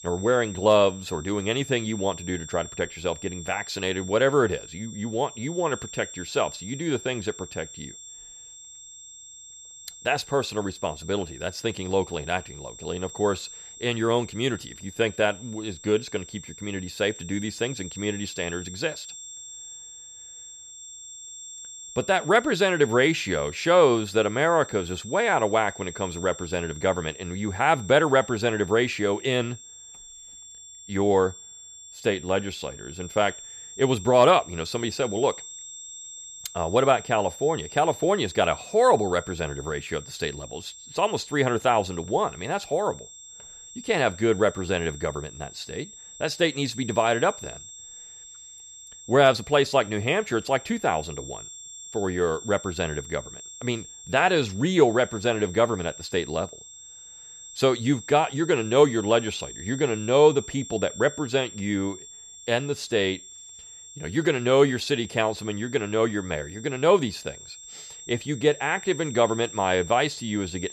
or wearing gloves or doing anything you want to do to try to protect yourself, getting vaccinated, whatever it is. You you want you want to protect yourself. So you do the things that protect you. That's personal responsibility. That's thinking locally and acting locally. And of course, in your own community. If you think that is good it's going to keep your community safe to do these things and community standards exist but that representative ratio shows that america is just way out of whack when it comes to representative government. and you have better representative ratio in your state legislators. in fact, it was brought up, you know, somebody said, well, look, uh, what about california? california's got a horrible representative ratio at the state level. it's, it's almost 300,000 to 1. i mean, that's horrible. you can't have good representative government in that state. that state needs to be divided up then. whereas a place like new hampshire, it's like 2,000 to 1 for your representative government i mean that is real representative government at the state level so you've got you're going to know your legislator you're going to know the people that represent you and the state you know you're going to know your city councilman you're going to know your mayor you're going to know these things if you get active in government my advice to you is to